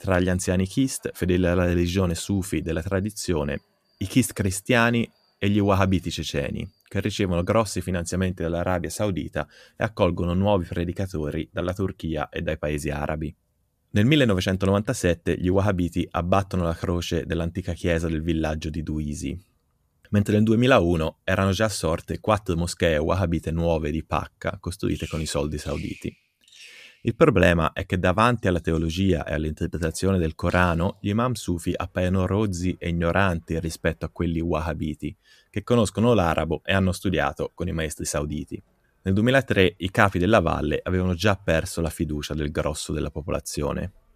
gli anziani kist, fedeli alla religione sufi della tradizione, i kist cristiani e gli wahhabiti ceceni, che ricevono grossi finanziamenti dall'Arabia Saudita e accolgono nuovi predicatori dalla Turchia e dai paesi arabi. Nel 1997 gli wahhabiti abbattono la croce dell'antica chiesa del villaggio di Duisi, mentre nel 2001 erano già assorte quattro moschee wahabite nuove di Pacca, costruite con i soldi sauditi. Il problema è che davanti alla teologia e all'interpretazione del Corano gli imam sufi appaiono rozzi e ignoranti rispetto a quelli wahhabiti, che conoscono l'arabo e hanno studiato con i maestri sauditi. Nel 2003 i capi della valle avevano già perso la fiducia del grosso della popolazione.